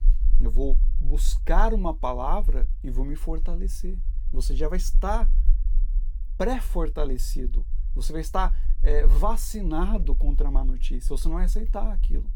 eu vou buscar uma palavra e vou me fortalecer. Você já vai estar pré-fortalecido. Você vai estar é, vacinado contra a má notícia. Você não vai aceitar aquilo.